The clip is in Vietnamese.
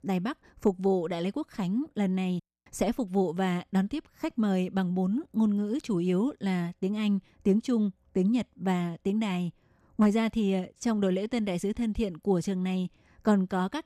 Đài Bắc phục vụ đại lễ quốc khánh lần này sẽ phục vụ và đón tiếp khách mời bằng bốn ngôn ngữ chủ yếu là tiếng Anh, tiếng Trung, tiếng Nhật và tiếng Đài. Ngoài ra thì trong đội lễ tân đại sứ thân thiện của trường này còn có